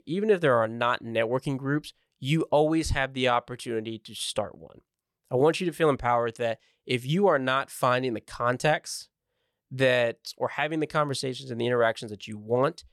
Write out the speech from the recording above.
even if there are not networking groups, you always have the opportunity to start one. I want you to feel empowered that if you are not finding the contacts that or having the conversations and the interactions that you want,